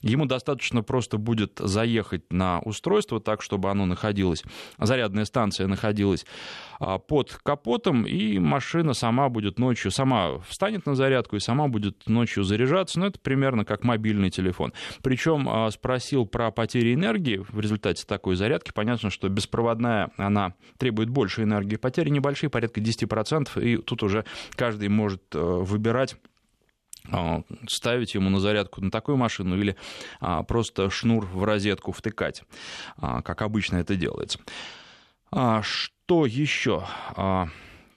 ему достаточно просто будет заехать на устройство так, чтобы оно находилось, зарядная станция находилась под капотом, и машина сама будет ночью, сама встанет на зарядку и сама будет ночью заряжаться, но это примерно как мобильный телефон. Причем спросил про потери энергии в результате такой зарядки, понятно, что беспроводная, она требует больше энергии, потери небольшие, порядка 10%, и тут уже каждый может выбирать ставить ему на зарядку на такую машину или а, просто шнур в розетку втыкать а, как обычно это делается а, что еще а...